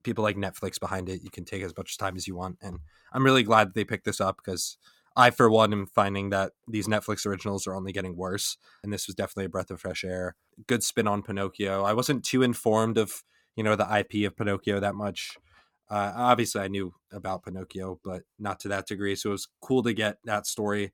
people like netflix behind it you can take as much time as you want and i'm really glad that they picked this up because i for one am finding that these netflix originals are only getting worse and this was definitely a breath of fresh air good spin on pinocchio i wasn't too informed of you know the ip of pinocchio that much uh, obviously i knew about pinocchio but not to that degree so it was cool to get that story